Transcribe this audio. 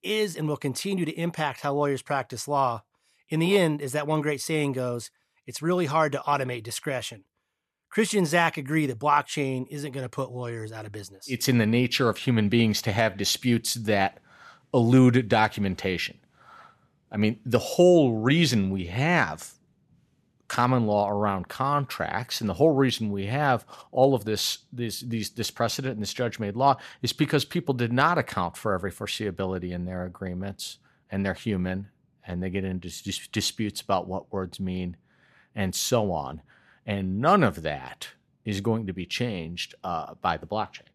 is and will continue to impact how lawyers practice law, in the end, as that one great saying goes, it's really hard to automate discretion. Christian and Zach agree that blockchain isn't going to put lawyers out of business. It's in the nature of human beings to have disputes that elude documentation. I mean, the whole reason we have common law around contracts and the whole reason we have all of this, this, these, this precedent and this judge made law is because people did not account for every foreseeability in their agreements and they're human and they get into dis- disputes about what words mean. And so on, and none of that is going to be changed uh, by the blockchain.